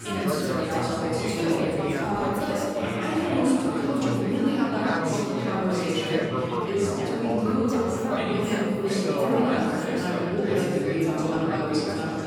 in certain households too. Uh, but I think we need to coach and really have that. Open conversation is yeah. to include women who support one another. And I really like to believe I'm one of those. And I'm